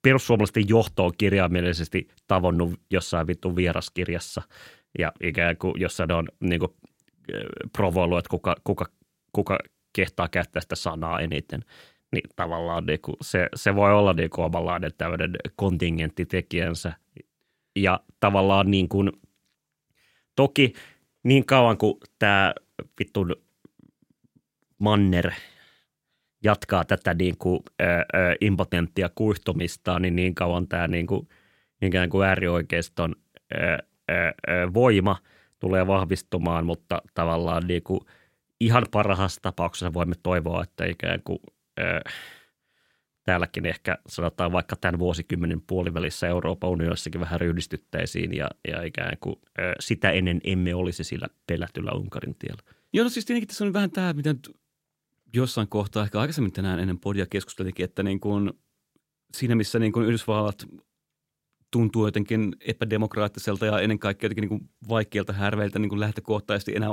perussuomalaisten johto on kirjaimellisesti tavonnut jossain vittu vieraskirjassa, ja ikään kuin jos on niin kuin provoilu, että kuka, kuka, kuka kehtaa käyttää sitä sanaa eniten, niin tavallaan niin kuin, se, se voi olla niin kuin omanlainen tämmöinen kontingenttitekijänsä. Ja tavallaan niin kuin toki niin kauan kuin tämä vittu manner jatkaa tätä niin kuin ää, impotenttia kuihtumista, niin niin kauan tämä niin kuin äärioikeiston ää, – voima tulee vahvistumaan, mutta tavallaan niin kuin ihan parhaassa tapauksessa voimme toivoa, että ikään kuin äh, täälläkin ehkä sanotaan vaikka tämän vuosikymmenen puolivälissä Euroopan unionissakin vähän ryhdistyttäisiin ja, ja, ikään kuin äh, sitä ennen emme olisi sillä pelätyllä Unkarin tiellä. Joo, no, siis tietenkin tässä on vähän tämä, mitä nyt jossain kohtaa ehkä aikaisemmin tänään ennen podia keskustelikin, että niin kuin siinä missä niin kuin Yhdysvallat tuntuu jotenkin epädemokraattiselta ja ennen kaikkea jotenkin niin vaikealta, härveiltä niin kuin lähtökohtaisesti – enää